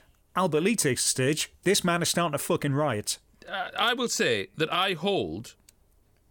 albert Lee takes the stage this man is starting a fucking riot uh, i will say that i hold